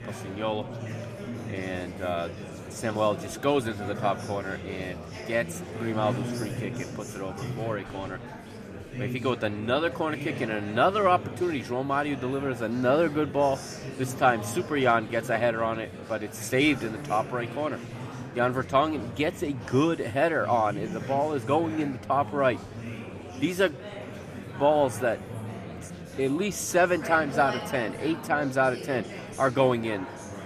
Posignolo. and uh, Samuel just goes into the top corner and gets Grimaldo's free kick and puts it over for a corner. If he goes with another corner kick and another opportunity, João Mario delivers another good ball. This time, Super Jan gets a header on it, but it's saved in the top right corner. Jan Vertonghen gets a good header on The ball is going in the top right. These are balls that at least seven times out of ten, eight times out of ten, are going in.